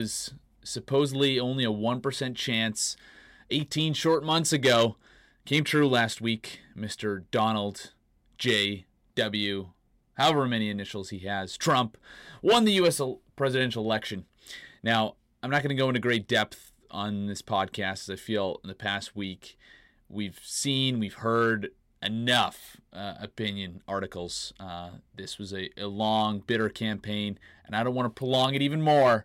supposedly only a one percent chance, eighteen short months ago, came true last week, Mister Donald J W. However, many initials he has, Trump won the U.S. presidential election. Now, I'm not going to go into great depth on this podcast as I feel in the past week we've seen, we've heard enough uh, opinion articles. Uh, this was a, a long, bitter campaign, and I don't want to prolong it even more.